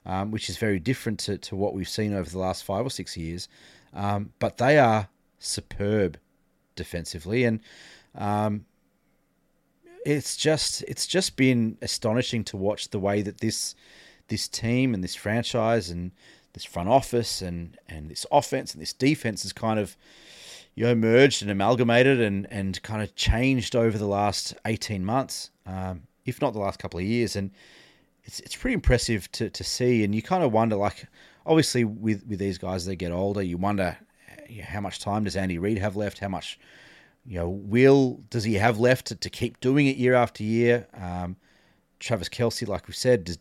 Um, which is very different to, to what we've seen over the last five or six years, um, but they are superb defensively, and um, it's just it's just been astonishing to watch the way that this this team and this franchise and this front office and, and this offense and this defense has kind of you know, merged and amalgamated and and kind of changed over the last eighteen months, um, if not the last couple of years, and. It's, it's pretty impressive to, to see, and you kind of wonder like, obviously, with, with these guys, they get older. You wonder how much time does Andy Reid have left? How much, you know, will does he have left to, to keep doing it year after year? Um, Travis Kelsey, like we said, does